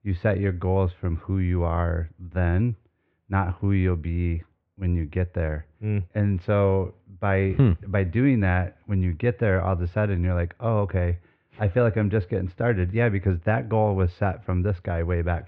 you set your goals from who you are then, not who you'll be when you get there. Mm. And so by hmm. by doing that, when you get there all of a sudden you're like, oh okay I feel like I'm just getting started. Yeah, because that goal was set from this guy way back